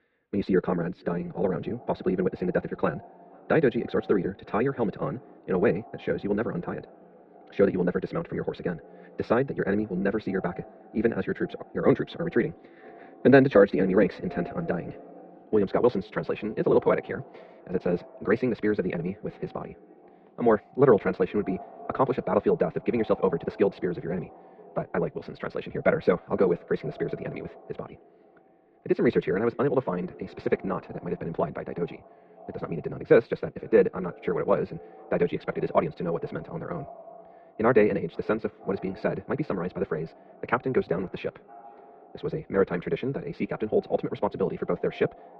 when you see your comrades dying all around you possibly even witnessing the death of your clan daidoji exhorts the reader to tie your helmet on in a way that shows you will never untie it show that you will never dismount from your horse again decide that your enemy will never see your back even as your troops your own troops are retreating and then to charge the enemy ranks intent on dying. William Scott Wilson's translation is a little poetic here, as it says, Gracing the spears of the enemy with his body. A more literal translation would be, Accomplish a battlefield death of giving yourself over to the skilled spears of your enemy. But I like Wilson's translation here better, so I'll go with gracing the spears of the enemy with his body. I did some research here and I was unable to find a specific knot that might have been implied by Daidoji. That does not mean it did not exist, just that if it did, I'm not sure what it was, and Daidoji expected his audience to know what this meant on their own. In our day and age, the sense of what is being said might be summarized by the phrase, the captain goes down with the ship. This was a maritime tradition that a sea captain holds ultimate responsibility for both their ship.